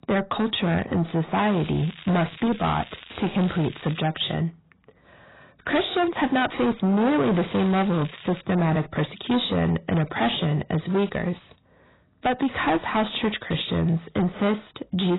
their culture and society must be brought to complete subjection. Christians have not faced nearly the same level of systematic persecution and oppression as Uyghurs. But because house church Christians insist